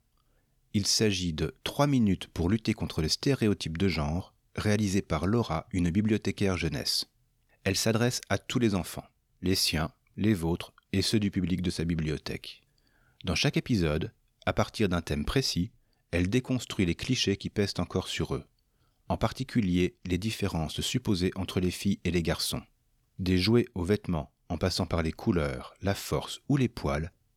Il s'agit de 3 minutes pour lutter contre les stéréotypes de genre, réalisé par Laura, une bibliothécaire jeunesse. Elle s'adresse à tous les enfants, les siens, les vôtres et ceux du public de sa bibliothèque. Dans chaque épisode, à partir d'un thème précis, elle déconstruit les clichés qui pèsent encore sur eux, en particulier les différences supposées entre les filles et les garçons, des jouets aux vêtements. En passant par les couleurs, la force ou les poils,